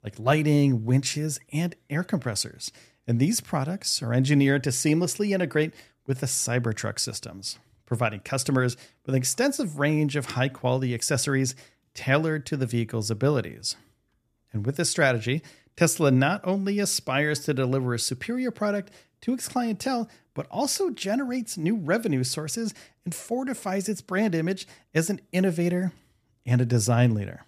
Like lighting, winches, and air compressors. And these products are engineered to seamlessly integrate with the Cybertruck systems, providing customers with an extensive range of high quality accessories tailored to the vehicle's abilities. And with this strategy, Tesla not only aspires to deliver a superior product to its clientele, but also generates new revenue sources and fortifies its brand image as an innovator and a design leader.